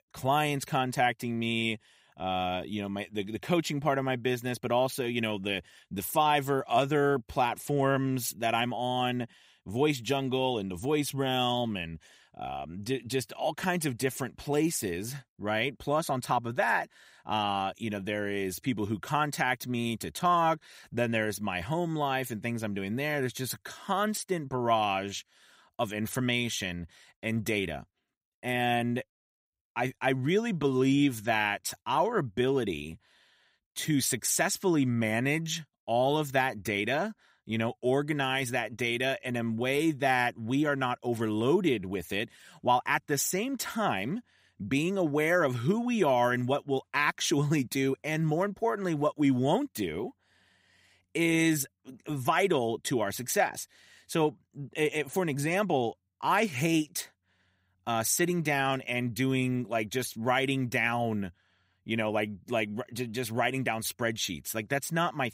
clients contacting me uh, you know my the, the coaching part of my business but also you know the the Fiverr other platforms that I'm on voice jungle and the voice realm and um, d- just all kinds of different places right plus on top of that uh, you know there is people who contact me to talk then there's my home life and things I'm doing there there's just a constant barrage of information and data and I, I really believe that our ability to successfully manage all of that data, you know, organize that data in a way that we are not overloaded with it, while at the same time being aware of who we are and what we'll actually do, and more importantly, what we won't do, is vital to our success. So, it, for an example, I hate uh, sitting down and doing like just writing down you know like like r- j- just writing down spreadsheets like that's not my